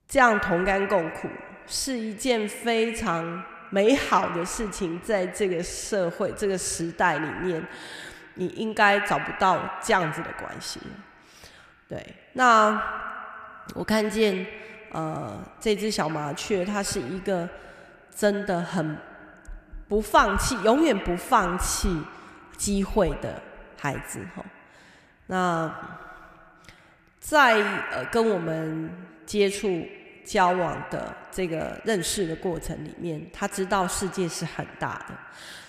这样同甘共苦，是一件非常美好的事情。在这个社会这个时代里面，你应该找不到这样子的关系了。对，那我看见呃，这只小麻雀，它是一个。真的很不放弃，永远不放弃机会的孩子，吼。那在呃跟我们接触、交往的这个认识的过程里面，他知道世界是很大的